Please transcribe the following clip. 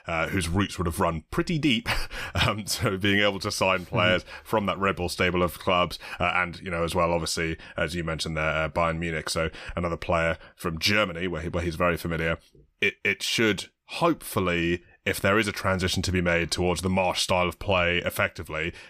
whose roots would have run pretty deep. Um, so being able to sign players from that Rebel stable of clubs, uh, and you know, as well, obviously, as you mentioned there, uh, Bayern Munich. So another player from Germany where, he, where he's very familiar. It, it should hopefully. If there is a transition to be made towards the marsh style of play, effectively